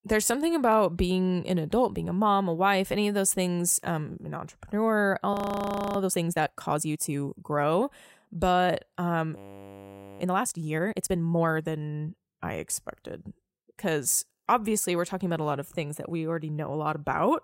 There's something about being an adult, being a mom, a wife, any of those things, um, an entrepreneur, all of those things that cause you to grow. But um in the last year, it's been more than I expected. Cuz obviously we're talking about a lot of things that we already know a lot about,